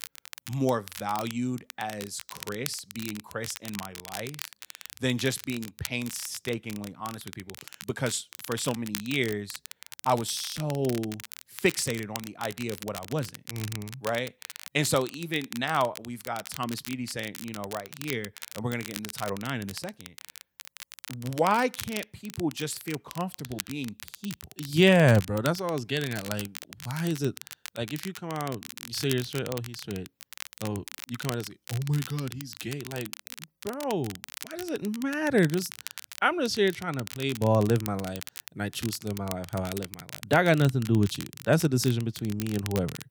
more valued as chris being chris in my life than just being painstakingly honest with people because for so many years i was so fixated on the idea of what i wasn't mm-hmm. right and so even now we've got Thomas Beattie saying, you know, right here, and we're gonna get into Title IX in a second. Why can't people just feel comfortable being people? Yeah, bro, that's all I was getting at. Like, why is it, like, if you come out, you say you're straight, oh, he's straight. Oh, you come out and say, oh my God, he's gay. Like, bro, why does it matter? Just, I'm just here trying to play ball, live my life, and I choose to live my life how I live my life. That got nothing to do with you. That's a decision between me and whoever.